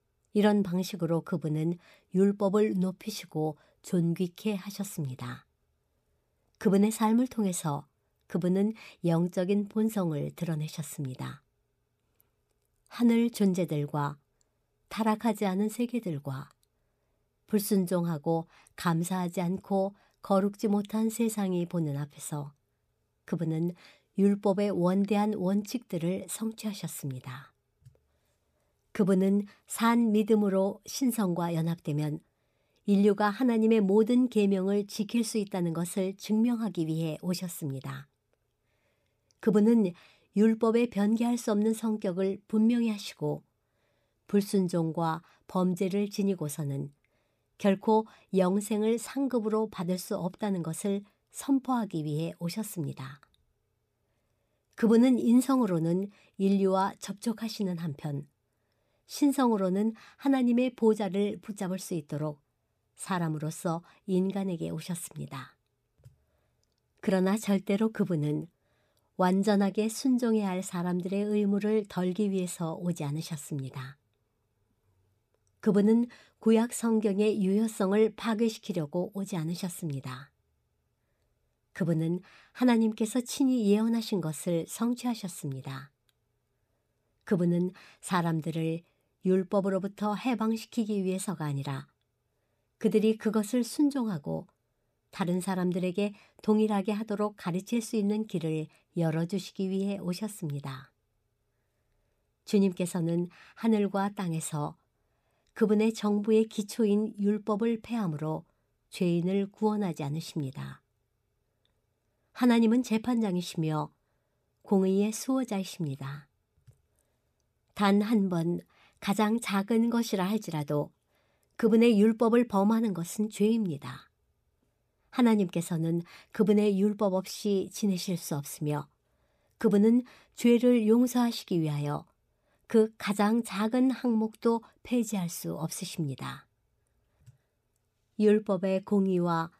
이런 방식으로 그분은 율법을 높이시고 존귀케 하셨습니다. 그분의 삶을 통해서 그분은 영적인 본성을 드러내셨습니다. 하늘 존재들과 타락하지 않은 세계들과 불순종하고 감사하지 않고 거룩지 못한 세상이 보는 앞에서 그분은 율법의 원대한 원칙들을 성취하셨습니다. 그분은 산 믿음으로 신성과 연합되면 인류가 하나님의 모든 계명을 지킬 수 있다는 것을 증명하기 위해 오셨습니다. 그분은 율법에 변기할 수 없는 성격을 분명히 하시고 불순종과 범죄를 지니고서는 결코 영생을 상급으로 받을 수 없다는 것을 선포하기 위해 오셨습니다. 그분은 인성으로는 인류와 접촉하시는 한편 신성으로는 하나님의 보좌를 붙잡을 수 있도록 사람으로서 인간에게 오셨습니다. 그러나 절대로 그분은 완전하게 순종해야 할 사람들의 의무를 덜기 위해서 오지 않으셨습니다. 그분은 구약 성경의 유효성을 파괴시키려고 오지 않으셨습니다. 그분은 하나님께서 친히 예언하신 것을 성취하셨습니다. 그분은 사람들을 율법으로부터 해방시키기 위해서가 아니라 그들이 그것을 순종하고 다른 사람들에게 동일하게 하도록 가르칠 수 있는 길을 열어주시기 위해 오셨습니다. 주님께서는 하늘과 땅에서 그분의 정부의 기초인 율법을 폐함으로 죄인을 구원하지 않으십니다. 하나님은 재판장이시며 공의의 수호자이십니다. 단한번 가장 작은 것이라 할지라도 그분의 율법을 범하는 것은 죄입니다. 하나님께서는 그분의 율법 없이 지내실 수 없으며 그분은 죄를 용서하시기 위하여 그 가장 작은 항목도 폐지할 수 없으십니다. 율법의 공의와